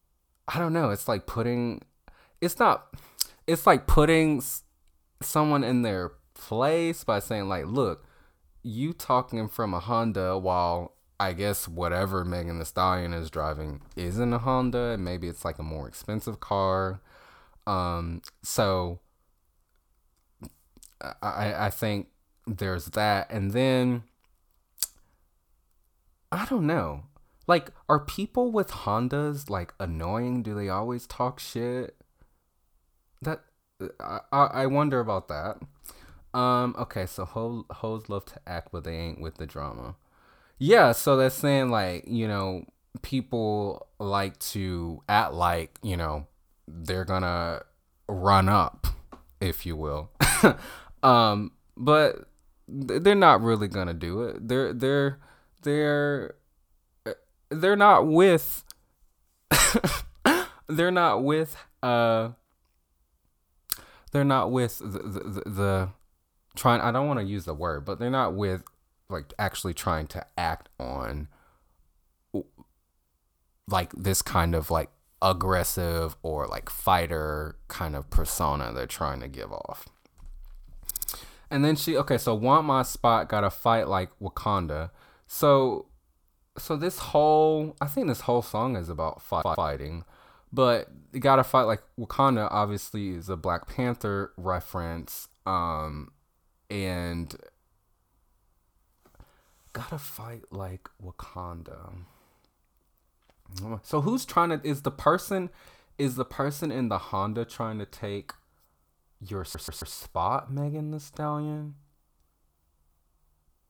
i don't know it's like putting it's not it's like putting someone in their place by saying like look you talking from a honda while i guess whatever megan the stallion is driving isn't a honda and maybe it's like a more expensive car um so i i think there's that and then I don't know, like, are people with Hondas, like, annoying, do they always talk shit, that, I, I wonder about that, um, okay, so hoes love to act, but they ain't with the drama, yeah, so that's saying, like, you know, people like to act like, you know, they're gonna run up, if you will, um, but they're not really gonna do it, they're, they're, they're they're not with they're not with uh they're not with the, the trying i don't want to use the word but they're not with like actually trying to act on like this kind of like aggressive or like fighter kind of persona they're trying to give off and then she okay so want my spot gotta fight like wakanda so so this whole I think this whole song is about fighting, but you gotta fight like Wakanda obviously is a Black Panther reference um, and gotta fight like Wakanda. So who's trying to is the person is the person in the Honda trying to take your spot, Megan the stallion?